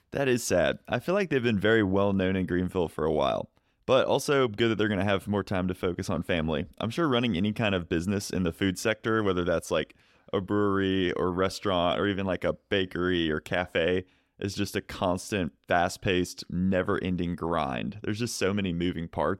That is sad. I feel like they've been very well known in Greenville for a while, but also good that they're going to have more time to focus on family. I'm sure running any kind of business in the food sector, whether that's like a brewery or restaurant or even like a bakery or cafe, is just a constant, fast paced, never ending grind. There's just so many moving